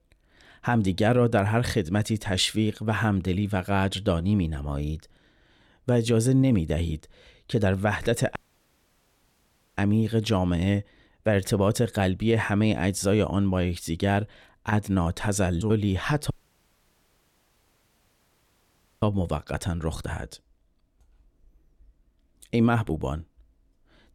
همدیگر را در هر خدمتی تشویق و همدلی و قدردانی می نمایید و اجازه نمی دهید که در وحدت عمیق جامعه و ارتباط قلبی همه اجزای آن با یکدیگر ادنا تزلزلی حتی موقتا رخ دهد ای محبوبان